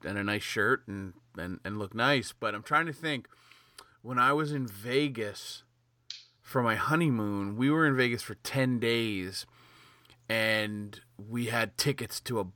and a nice shirt and, and, and look nice. But I'm trying to think when I was in Vegas for my honeymoon, we were in Vegas for 10 days and we had tickets to a